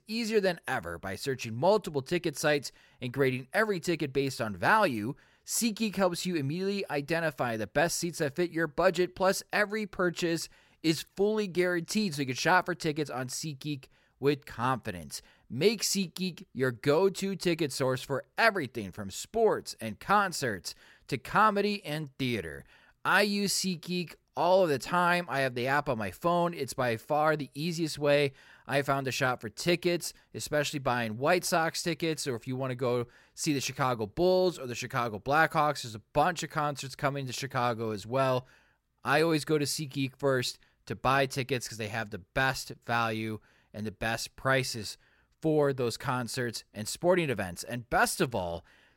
easier than ever. By searching multiple ticket sites and grading every ticket based on value, SeatGeek helps you immediately identify the best seats that fit your budget, plus, every purchase. Is fully guaranteed so you can shop for tickets on SeatGeek with confidence. Make SeatGeek your go to ticket source for everything from sports and concerts to comedy and theater. I use SeatGeek all of the time. I have the app on my phone. It's by far the easiest way I found to shop for tickets, especially buying White Sox tickets. Or so if you want to go see the Chicago Bulls or the Chicago Blackhawks, there's a bunch of concerts coming to Chicago as well. I always go to SeatGeek first to buy tickets because they have the best value and the best prices for those concerts and sporting events. And best of all,